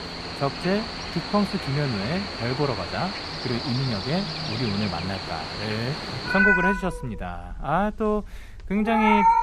적재, 딕펑스 김현우의 별 보러 가자. 그리고 이민혁의 우리 오늘 만날까를 선곡을 해주셨습니다. 아, 또, 굉장히